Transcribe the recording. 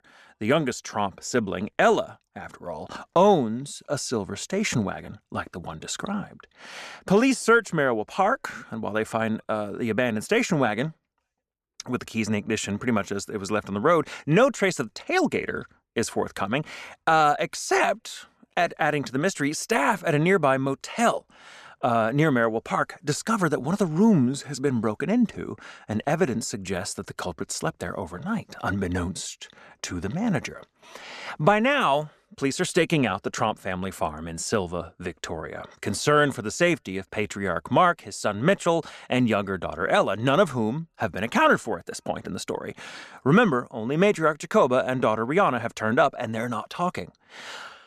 The youngest Tromp sibling, Ella, after all, owns a silver station wagon like the one described. Police search Marowo Park, and while they find uh, the abandoned station wagon with the keys and ignition pretty much as it was left on the road, no trace of the tailgater is forthcoming uh, except at adding to the mystery staff at a nearby motel uh, near Merrill park discover that one of the rooms has been broken into and evidence suggests that the culprit slept there overnight unbeknownst to the manager by now Police are staking out the Trump family farm in Silva, Victoria, concerned for the safety of Patriarch Mark, his son Mitchell, and younger daughter Ella, none of whom have been accounted for at this point in the story. Remember, only Matriarch Jacoba and daughter Rihanna have turned up and they're not talking.